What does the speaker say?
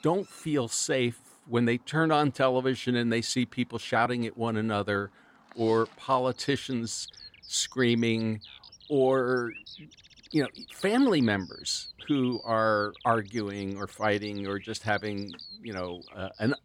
don't feel safe when they turn on television and they see people shouting at one another or politicians screaming or you know family members who are arguing or fighting or just having you know uh, an